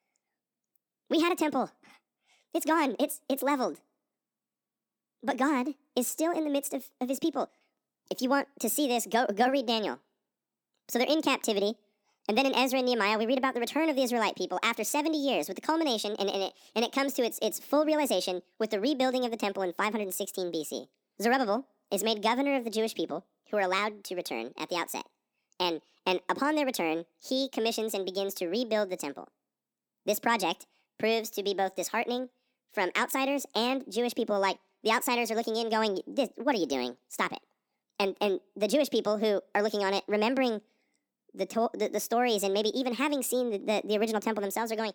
we had a temple it's gone it's it's leveled but god is still in the midst of, of his people. If you want to see this, go go read Daniel. So they're in captivity. And then in Ezra and Nehemiah, we read about the return of the Israelite people after 70 years with the culmination, and, and, it, and it comes to its, its full realization with the rebuilding of the temple in 516 BC. Zerubbabel is made governor of the Jewish people who are allowed to return at the outset. And... And upon their return, he commissions and begins to rebuild the temple. This project proves to be both disheartening from outsiders and Jewish people alike. The outsiders are looking in, going, this, "What are you doing? Stop it!" And and the Jewish people who are looking on it, remembering the to- the, the stories and maybe even having seen the the, the original temple themselves, are going